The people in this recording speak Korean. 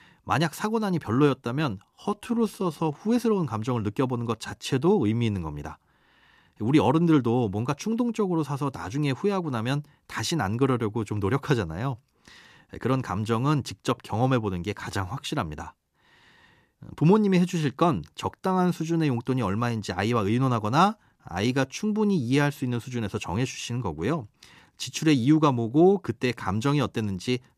만약 사고난이 별로였다면 허투루 써서 후회스러운 감정을 느껴보는 것 자체도 의미 있는 겁니다. 우리 어른들도 뭔가 충동적으로 사서 나중에 후회하고 나면 다시는 안 그러려고 좀 노력하잖아요. 그런 감정은 직접 경험해보는 게 가장 확실합니다. 부모님이 해주실 건 적당한 수준의 용돈이 얼마인지 아이와 의논하거나 아이가 충분히 이해할 수 있는 수준에서 정해주시는 거고요. 지출의 이유가 뭐고 그때 감정이 어땠는지